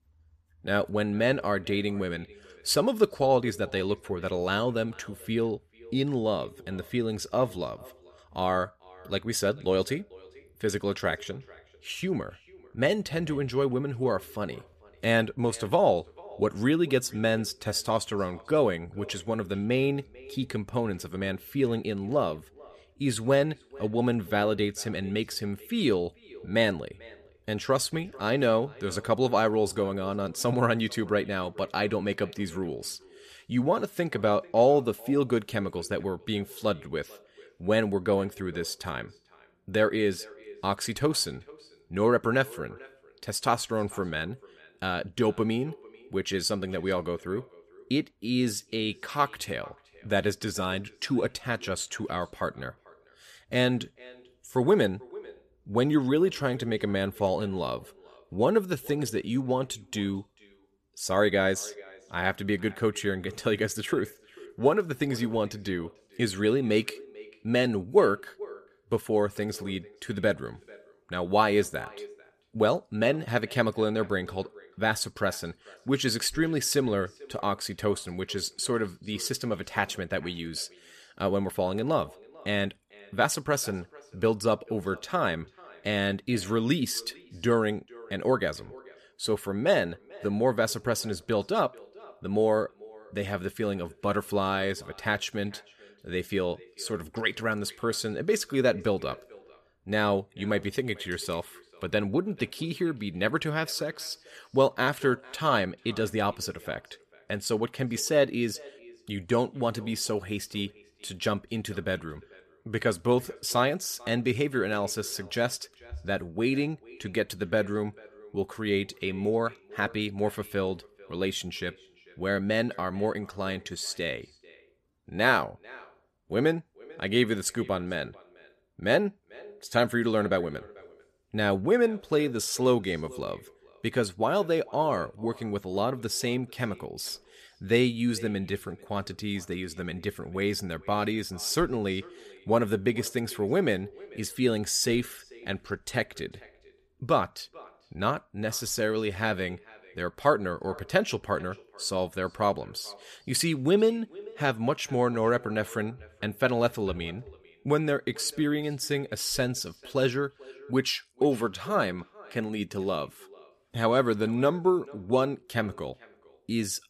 Now, when men are dating women, some of the qualities that they look for that allow them to feel in love and the feelings of love are, like we said, loyalty, physical attraction, humor. Men tend to enjoy women who are funny. And most of all, what really gets men's testosterone going, which is one of the main key components of a man feeling in love, is when a woman validates him and makes him feel manly. And trust me, I know there's a couple of eye rolls going on, on somewhere on YouTube right now, but I don't make up these rules. You want to think about all the feel good chemicals that we're being flooded with when we're going through this time there is oxytocin, norepinephrine, testosterone for men, uh, dopamine. Which is something that we all go through. It is a cocktail that is designed to attach us to our partner. And for women, when you're really trying to make a man fall in love, one of the things that you want to do, sorry guys, I have to be a good coach here and get, tell you guys the truth. One of the things you want to do is really make men work before things lead to the bedroom. Now, why is that? Well, men have a chemical in their brain called vasopressin which is extremely similar to oxytocin which is sort of the system of attachment that we use uh, when we're falling in love and vasopressin builds up over time and is released during an orgasm so for men the more vasopressin is built up the more they have the feeling of butterflies of attachment they feel sort of great around this person and basically that buildup now you might be thinking to yourself but then, wouldn't the key here be never to have sex? Well, after time, it does the opposite effect. And so, what can be said is you don't want to be so hasty to jump into the bedroom. Because both science and behavior analysis suggest that waiting to get to the bedroom will create a more happy, more fulfilled relationship where men are more inclined to stay. Now, women, I gave you the scoop on men. Men, it's time for you to learn about women. Now, women play the slow game of love because while they are working with a lot of the same chemicals, they use them in different quantities, they use them in different ways in their bodies, and certainly one of the biggest things for women is feeling safe and protected, but not necessarily having their partner or potential partner solve their problems. You see, women have much more norepinephrine and phenylethylamine when they're experiencing a sense of pleasure. Which over time can lead to love. However, the number one chemical is